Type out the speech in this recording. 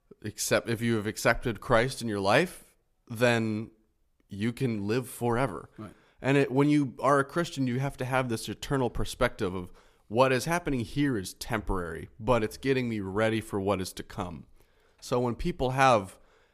accept, if you have accepted Christ in your life, then you can live forever. Right. And it, when you are a Christian, you have to have this eternal perspective of what is happening here is temporary, but it's getting me ready for what is to come. So when people have